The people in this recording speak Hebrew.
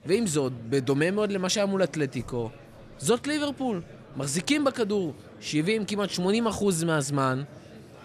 ועם זאת, בדומה מאוד למה שהיה מול אתלטיקו, זאת ליברפול. מחזיקים בכדור 70, כמעט 80 אחוז מהזמן,